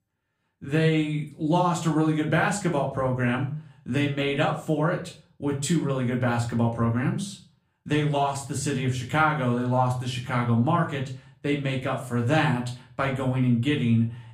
They lost a really good basketball program. They made up for it with two really good basketball programs. They lost the city of Chicago. They lost the Chicago market. They make up for that by going and getting